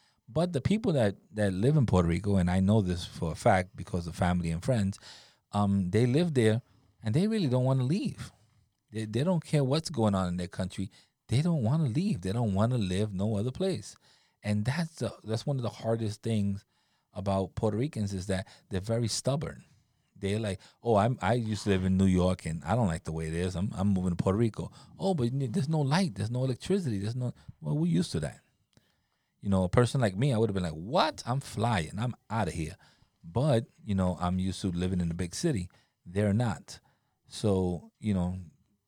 but the people that, that live in puerto rico, and i know this for a fact because of family and friends, um, they live there and they really don't want to leave. They, they don't care what's going on in their country. they don't want to leave. they don't want to live no other place. and that's, a, that's one of the hardest things about puerto ricans is that they're very stubborn. They're like, oh, I'm, I used to live in New York and I don't like the way it is. I'm, I'm moving to Puerto Rico. Oh, but there's no light. There's no electricity. There's no. Well, we're used to that. You know, a person like me, I would have been like, what? I'm flying. I'm out of here. But, you know, I'm used to living in a big city. They're not. So, you know,